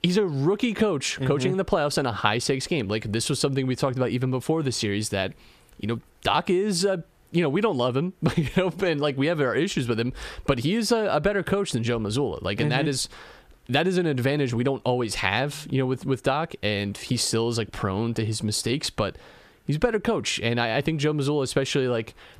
he's a rookie coach coaching mm-hmm. the playoffs in a high stakes game. Like this was something we talked about even before the series that you know Doc is. a uh, you know, we don't love him, but you know and like we have our issues with him, but he is a, a better coach than Joe Mazzulla Like and mm-hmm. that is that is an advantage we don't always have, you know, with, with Doc and he still is like prone to his mistakes, but he's a better coach. And I, I think Joe Mazzulla, especially like